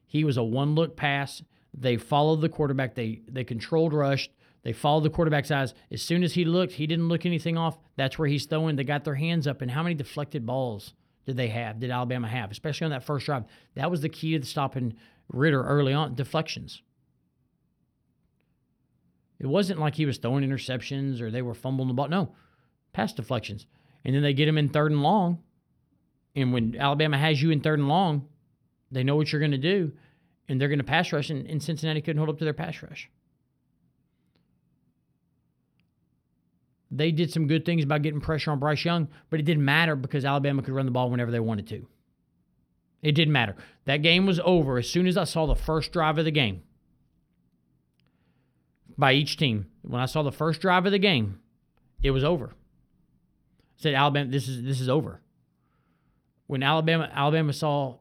He was a one look pass. They followed the quarterback. They they controlled rushed. They followed the quarterback's eyes. As soon as he looked, he didn't look anything off. That's where he's throwing. They got their hands up. And how many deflected balls did they have? Did Alabama have, especially on that first drive? That was the key to stopping Ritter early on, deflections. It wasn't like he was throwing interceptions or they were fumbling the ball. No, pass deflections. And then they get him in third and long. And when Alabama has you in third and long, they know what you're going to do and they're going to pass rush. And, and Cincinnati couldn't hold up to their pass rush. They did some good things about getting pressure on Bryce Young, but it didn't matter because Alabama could run the ball whenever they wanted to. It didn't matter. That game was over as soon as I saw the first drive of the game. By each team. When I saw the first drive of the game, it was over. I said Alabama, "This is this is over." When Alabama Alabama saw,